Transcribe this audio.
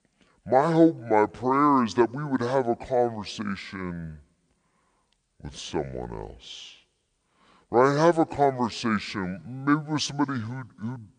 my hope, my prayer is that we would have a conversation with someone else. Right? Have a conversation, maybe with somebody who, who